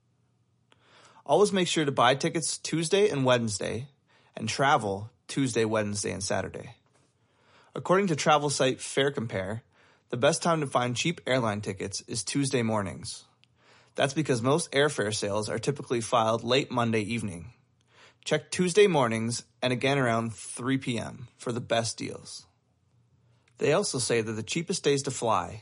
Always make sure to buy tickets Tuesday and Wednesday and travel Tuesday, Wednesday, and Saturday. According to travel site FareCompare, the best time to find cheap airline tickets is Tuesday mornings. That's because most airfare sales are typically filed late Monday evening. Check Tuesday mornings and again around 3 p.m. for the best deals. They also say that the cheapest days to fly